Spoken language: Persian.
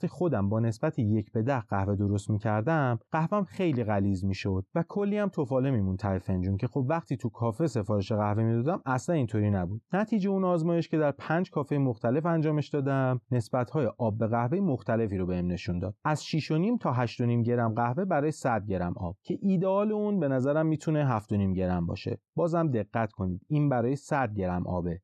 خودم با نسبت یک به ده قهوه درست میکردم قهوهم خیلی غلیز میشد و کلی هم توفاله میمون تای که خب وقتی تو کافه سفارش قهوه میدادم اصلا اینطوری نبود نتیجه اون آزمایش که در پنج کافه مختلف انجامش دادم نسبت آب به قهوه مختلف مختلفی رو بهم نشون داد از 6.5 تا 8.5 گرم قهوه برای 100 گرم آب که ایدال اون به نظرم میتونه 7.5 گرم باشه بازم دقت کنید این برای 100 گرم آبه